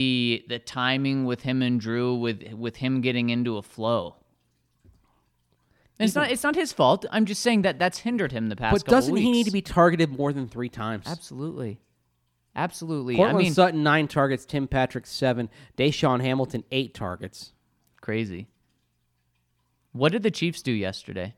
the timing with him and Drew with, with him getting into a flow. Even, it's not it's not his fault. I'm just saying that that's hindered him the past. But doesn't couple weeks. he need to be targeted more than three times? Absolutely, absolutely. Corbin mean, Sutton nine targets. Tim Patrick seven. Deshaun Hamilton eight targets. Crazy. What did the Chiefs do yesterday?